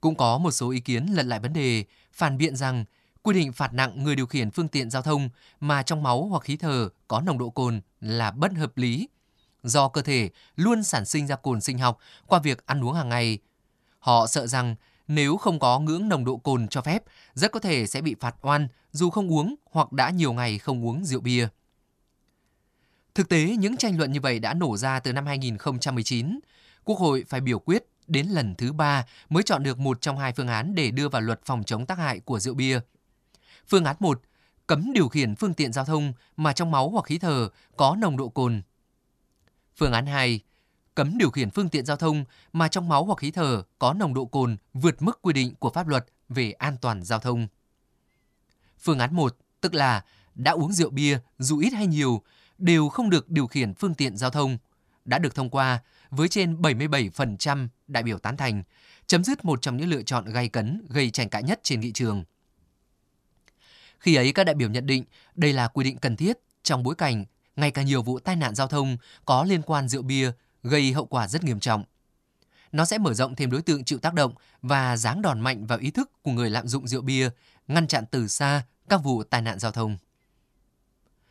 cũng có một số ý kiến lật lại vấn đề, phản biện rằng quy định phạt nặng người điều khiển phương tiện giao thông mà trong máu hoặc khí thở có nồng độ cồn là bất hợp lý. Do cơ thể luôn sản sinh ra cồn sinh học qua việc ăn uống hàng ngày, họ sợ rằng nếu không có ngưỡng nồng độ cồn cho phép, rất có thể sẽ bị phạt oan dù không uống hoặc đã nhiều ngày không uống rượu bia. Thực tế, những tranh luận như vậy đã nổ ra từ năm 2019. Quốc hội phải biểu quyết đến lần thứ ba mới chọn được một trong hai phương án để đưa vào luật phòng chống tác hại của rượu bia. Phương án 1. Cấm điều khiển phương tiện giao thông mà trong máu hoặc khí thở có nồng độ cồn. Phương án 2. Cấm điều khiển phương tiện giao thông mà trong máu hoặc khí thở có nồng độ cồn vượt mức quy định của pháp luật về an toàn giao thông. Phương án 1. Tức là đã uống rượu bia dù ít hay nhiều đều không được điều khiển phương tiện giao thông đã được thông qua với trên 77% đại biểu tán thành, chấm dứt một trong những lựa chọn gây cấn, gây tranh cãi nhất trên nghị trường. Khi ấy các đại biểu nhận định đây là quy định cần thiết trong bối cảnh ngay càng cả nhiều vụ tai nạn giao thông có liên quan rượu bia gây hậu quả rất nghiêm trọng. Nó sẽ mở rộng thêm đối tượng chịu tác động và dáng đòn mạnh vào ý thức của người lạm dụng rượu bia, ngăn chặn từ xa các vụ tai nạn giao thông